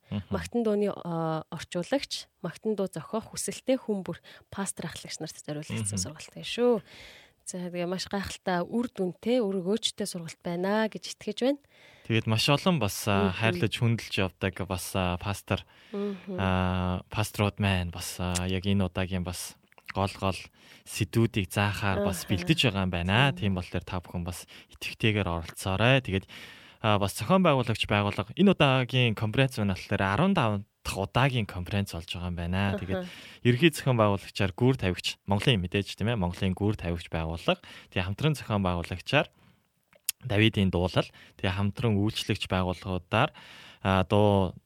магтан дууны орчуулагч магтан дуу зохиох хүсэлтэй хүмүүс пастор ахлагч нартай зориулсан сургалт энэ шүү. Тэгээд маш гайхалтай үрд үнтэй өргөөчтэй сургалт байна аа гэж итгэж байна. Тэгээд маш олон бас хайрлаж хүндэлж яВДаг бас пастор пасторот мээн бас яг энэ удаагийн бас голгол сэтүүдийг заахаар бас бэлдэж байгаа юм байна. Тийм бололтер та бүхэн бас итгэгтэйгээр оролцоорой. Тэгээл бас цохион байгуулагч байгууллага энэ удаагийн конференц нь болохоор 15 удаагийн конференц болж байгаа юм байна. Тэгээл ерхий цохион байгуулагчаар гүр тавигч Монголын мэдээч тийм ээ Монголын гүр тавигч байгууллага тэг хамтран цохион байгуулагчаар Давидын дуулал тэг хамтран үйлчлэгч байгуулгуудаар